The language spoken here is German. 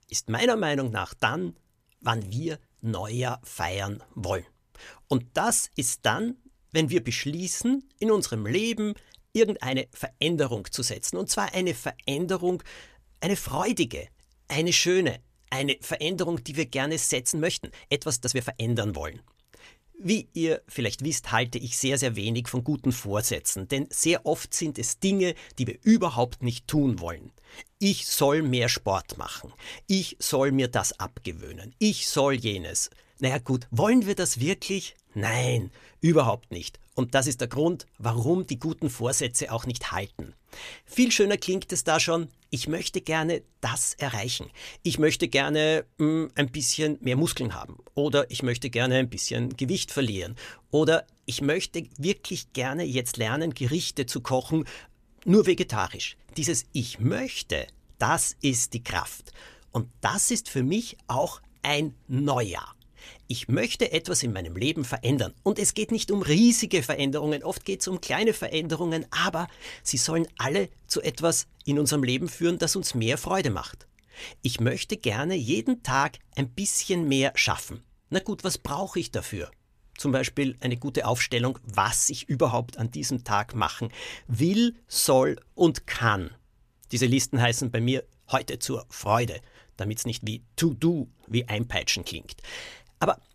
ist meiner Meinung nach dann, wann wir neuer feiern wollen. Und das ist dann, wenn wir beschließen, in unserem Leben irgendeine Veränderung zu setzen. Und zwar eine Veränderung, eine freudige, eine schöne, eine Veränderung, die wir gerne setzen möchten. Etwas, das wir verändern wollen. Wie ihr vielleicht wisst, halte ich sehr, sehr wenig von guten Vorsätzen, denn sehr oft sind es Dinge, die wir überhaupt nicht tun wollen. Ich soll mehr Sport machen. Ich soll mir das abgewöhnen. Ich soll jenes. Naja gut, wollen wir das wirklich? Nein, überhaupt nicht. Und das ist der Grund, warum die guten Vorsätze auch nicht halten. Viel schöner klingt es da schon, ich möchte gerne das erreichen. Ich möchte gerne mh, ein bisschen mehr Muskeln haben. Oder ich möchte gerne ein bisschen Gewicht verlieren. Oder ich möchte wirklich gerne jetzt lernen, Gerichte zu kochen, nur vegetarisch. Dieses Ich möchte, das ist die Kraft. Und das ist für mich auch ein Neuer. Ich möchte etwas in meinem Leben verändern. Und es geht nicht um riesige Veränderungen, oft geht es um kleine Veränderungen, aber sie sollen alle zu etwas in unserem Leben führen, das uns mehr Freude macht. Ich möchte gerne jeden Tag ein bisschen mehr schaffen. Na gut, was brauche ich dafür? Zum Beispiel eine gute Aufstellung, was ich überhaupt an diesem Tag machen will, soll und kann. Diese Listen heißen bei mir heute zur Freude, damit es nicht wie to-do wie einpeitschen klingt. Aber